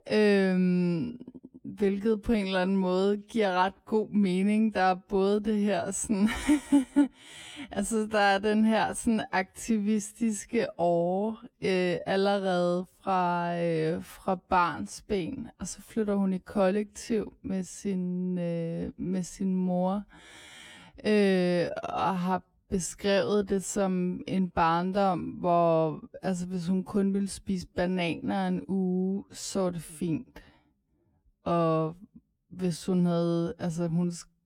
øh, hvilket på en eller anden måde giver ret god mening der er både det her sådan, altså, der er den her sådan, aktivistiske år øh, allerede fra øh, fra barnsben, og så flytter hun i kollektiv med sin, øh, med sin mor øh, og har beskrevet det som en barndom, hvor altså hvis hun kun vil spise bananer en uge så er det fint og hvis hun, havde, altså hun